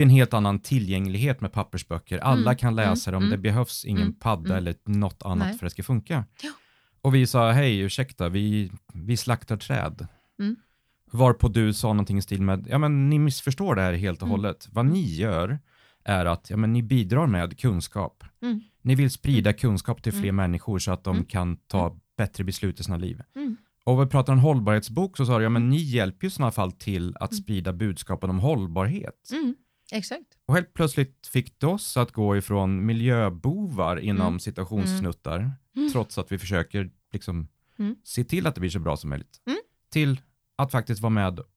en helt annan tillgänglighet med pappersböcker. Alla mm. kan läsa dem, mm. mm. det behövs ingen mm. padda mm. eller något annat Nej. för att det ska funka. Ja. Och vi sa, hej, ursäkta, vi, vi slaktar träd. Mm. Varpå du sa någonting i stil med, ja men ni missförstår det här helt och mm. hållet. Vad ni gör är att, ja men ni bidrar med kunskap. Mm. Ni vill sprida kunskap till fler mm. människor så att de mm. kan ta mm. bättre beslut i sina liv. Mm. Och vi pratar om hållbarhetsbok, så sa jag ja men ni hjälper ju i sådana fall till att mm. sprida budskapen om hållbarhet. Mm. Exakt. Och helt plötsligt fick det oss att gå ifrån miljöbovar inom mm. situationssnuttar, mm. trots att vi försöker liksom mm. se till att det blir så bra som möjligt, mm. till att faktiskt vara med